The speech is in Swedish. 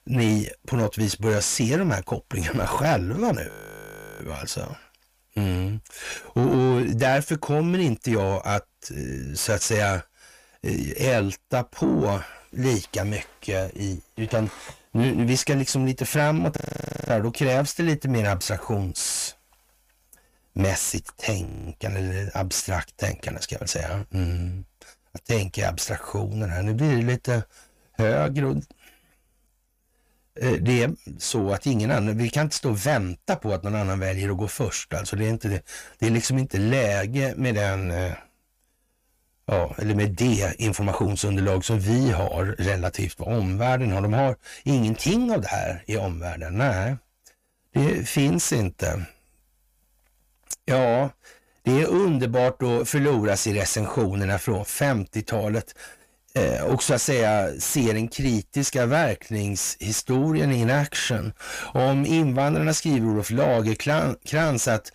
ni på något vis börjar se de här kopplingarna själva nu alltså. Mm. Och, och därför kommer inte jag att så att säga älta på lika mycket i, utan nu, vi ska liksom lite framåt här, då krävs det lite mer abstraktions mässigt tänkande eller abstrakt tänkande ska jag väl säga. Mm. tänka i abstraktioner här. Nu blir det lite högre. Och det är så att ingen annan vi kan inte stå och vänta på att någon annan väljer att gå först. Alltså det, är inte, det är liksom inte läge med den, ja, eller med det informationsunderlag som vi har relativt vad omvärlden har. De har ingenting av det här i omvärlden. Nej, det finns inte. Ja, det är underbart att förloras i recensionerna från 50-talet eh, och så att säga se den kritiska verkningshistorien in action. Om invandrarna skriver Olof Lagerkrans att